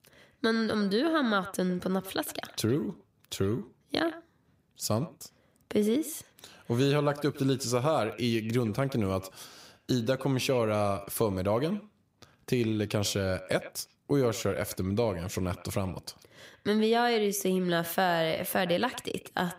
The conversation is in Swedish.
Men om du har maten på nappflaska. True, true. Ja. Yeah. Sant. Precis. Och vi har lagt upp det lite så här i grundtanken nu att Ida kommer köra förmiddagen till kanske ett. Och jag kör eftermiddagen från ett och framåt. Men vi gör det ju så himla för, fördelaktigt